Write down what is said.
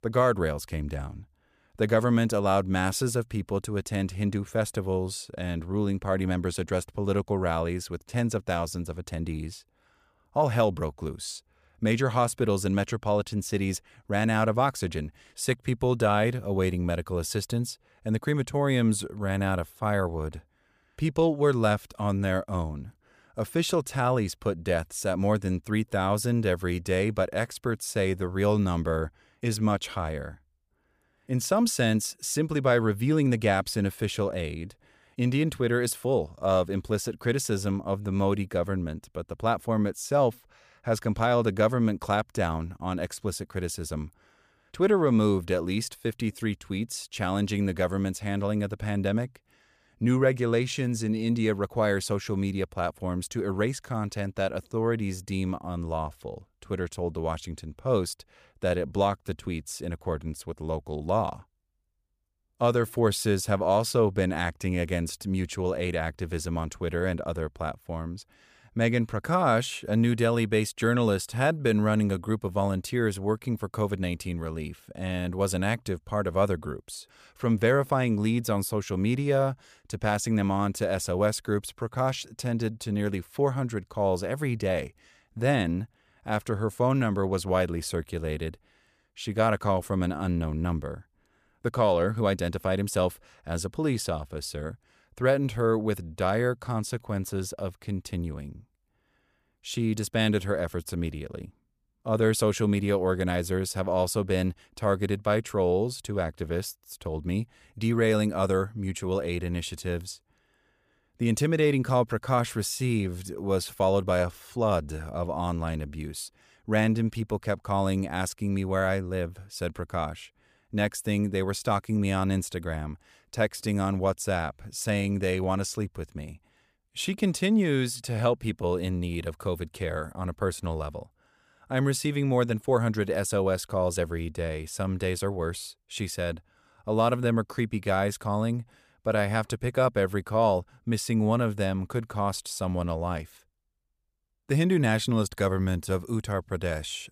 the guardrails came down. The government allowed masses of people to attend Hindu festivals, and ruling party members addressed political rallies with tens of thousands of attendees. All hell broke loose. Major hospitals in metropolitan cities ran out of oxygen, sick people died awaiting medical assistance, and the crematoriums ran out of firewood. People were left on their own. Official tallies put deaths at more than 3,000 every day, but experts say the real number is much higher. In some sense, simply by revealing the gaps in official aid, Indian Twitter is full of implicit criticism of the Modi government, but the platform itself has compiled a government clapdown on explicit criticism. Twitter removed at least 53 tweets challenging the government's handling of the pandemic. New regulations in India require social media platforms to erase content that authorities deem unlawful, Twitter told The Washington Post that it blocked the tweets in accordance with local law. Other forces have also been acting against mutual aid activism on Twitter and other platforms. Megan Prakash, a New Delhi based journalist, had been running a group of volunteers working for COVID 19 relief and was an active part of other groups. From verifying leads on social media to passing them on to SOS groups, Prakash tended to nearly 400 calls every day. Then, after her phone number was widely circulated, she got a call from an unknown number. The caller, who identified himself as a police officer, threatened her with dire consequences of continuing." She disbanded her efforts immediately. "Other social media organisers have also been targeted by trolls, two activists told me, derailing other mutual aid initiatives." The intimidating call Prakash received was followed by a flood of online abuse. "Random people kept calling asking me where I live," said Prakash. Next thing, they were stalking me on Instagram, texting on WhatsApp, saying they want to sleep with me. She continues to help people in need of COVID care on a personal level. I'm receiving more than 400 SOS calls every day. Some days are worse, she said. A lot of them are creepy guys calling, but I have to pick up every call. Missing one of them could cost someone a life. The Hindu nationalist government of Uttar Pradesh,